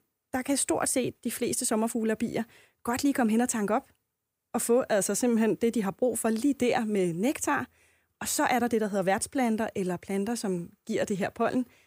der kan stort set de fleste sommerfugle og bier godt lige komme hen og tanke op og få altså simpelthen det, de har brug for, lige der med nektar. Og så er der det, der hedder værtsplanter, eller planter, som giver det her pollen.